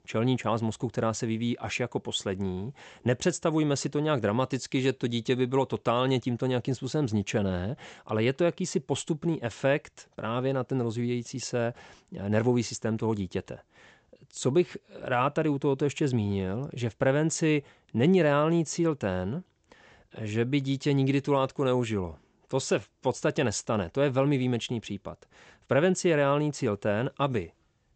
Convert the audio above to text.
čelní část mozku, která se vyvíjí až jako poslední. Nepředstavujme si to nějak dramaticky, že to dítě by bylo totálně tímto nějakým způsobem zničené, ale je je to jakýsi postupný efekt právě na ten rozvíjející se nervový systém toho dítěte. Co bych rád tady u tohoto ještě zmínil: že v prevenci není reálný cíl ten, že by dítě nikdy tu látku neužilo. To se v podstatě nestane, to je velmi výjimečný případ. V prevenci je reálný cíl ten, aby.